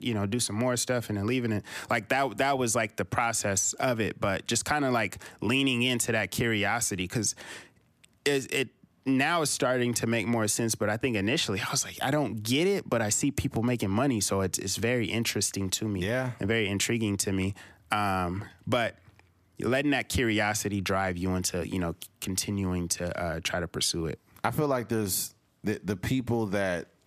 you know, do some more stuff, and then leaving it like that. that was like the process of it. But just kind of like leaning into that curiosity because it, it now is starting to make more sense. But I think initially I was like, I don't get it, but I see people making money, so it's, it's very interesting to me, yeah, and very intriguing to me. Um, but letting that curiosity drive you into, you know, continuing to uh try to pursue it. I feel like there's the the people that,